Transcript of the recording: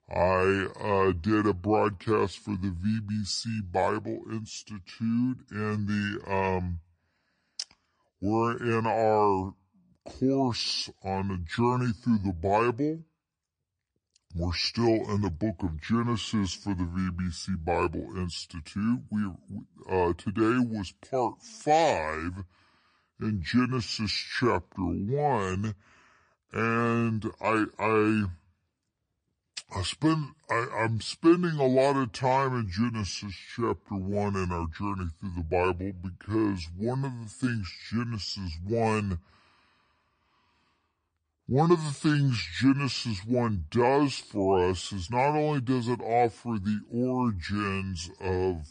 I, uh, did a broadcast for the VBC Bible Institute and in the, um, we're in our course on a journey through the Bible. We're still in the book of Genesis for the VBC Bible Institute. We uh, today was part five in Genesis chapter one, and I I, I spend I, I'm spending a lot of time in Genesis chapter one in our journey through the Bible because one of the things Genesis one. One of the things Genesis 1 does for us is not only does it offer the origins of